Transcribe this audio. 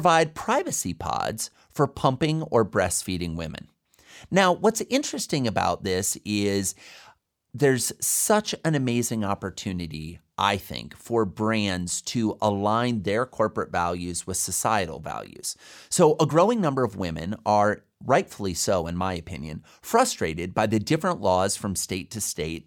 privacy pods for pumping or breastfeeding women now what's interesting about this is there's such an amazing opportunity I think for brands to align their corporate values with societal values. So, a growing number of women are, rightfully so, in my opinion, frustrated by the different laws from state to state,